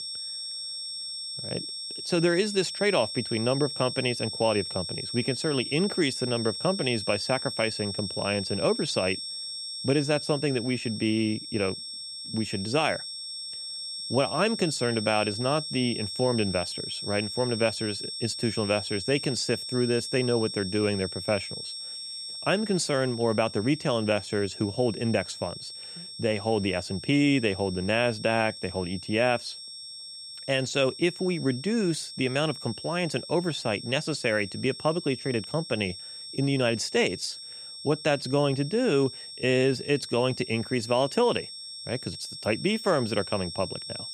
All right? So there is this trade-off between number of companies and quality of companies. We can certainly increase the number of companies by sacrificing compliance and oversight, but is that something that we should be, you know, we should desire? What I'm concerned about is not the informed investors, right? Informed investors, institutional investors, they can sift through this, they know what they're doing, they're professionals i'm concerned more about the retail investors who hold index funds. they hold the s&p, they hold the nasdaq, they hold etfs. and so if we reduce the amount of compliance and oversight necessary to be a publicly traded company in the united states, what that's going to do is it's going to increase volatility, right? because it's the type b firms that are coming public now.